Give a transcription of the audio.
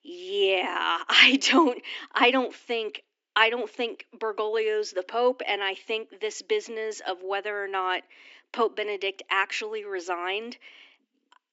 yeah i don't i don't think i don't think bergoglio's the pope and i think this business of whether or not pope benedict actually resigned